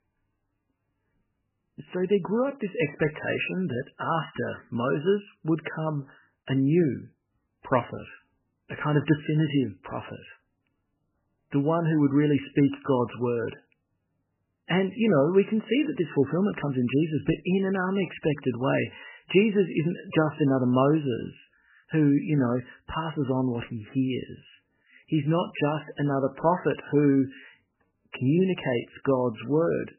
So there grew up this expectation that after Moses would come a new prophet, a kind of definitive prophet, the one who would really speak God's word. And, you know, we can see that this fulfillment comes in Jesus, but in an unexpected way. Jesus isn't just another Moses who, you know, passes on what he hears. He's not just another prophet who communicates God's word.